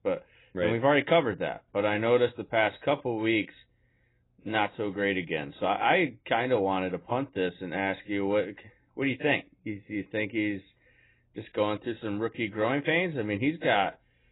but right. we've already covered that. But I noticed the past couple weeks, not so great again. So I, I kind of wanted to punt this and ask you what What do you think? You, you think he's just going through some rookie growing pains? I mean, he's got.